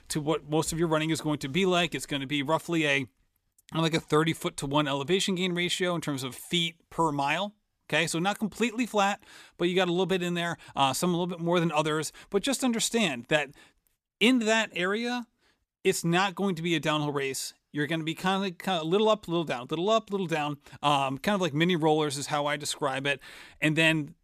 to what most of your running is going to be like it's going to be roughly a like a 30 foot to one elevation gain ratio in terms of feet per mile okay so not completely flat but you got a little bit in there uh, some a little bit more than others but just understand that in that area it's not going to be a downhill race you're going to be kind of, like, kind of a little up a little down little up a little down um, kind of like mini rollers is how i describe it and then